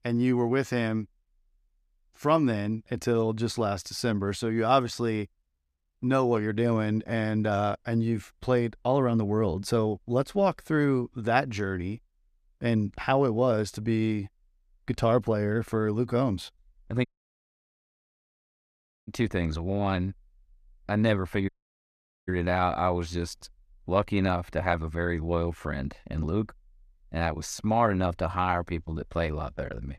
and you were with him from then until just last December so you obviously know what you're doing and uh and you've played all around the world so let's walk through that journey and how it was to be guitar player for Luke ohms I think two things one I never figured it out. I was just lucky enough to have a very loyal friend in Luke. And I was smart enough to hire people that play a lot better than me.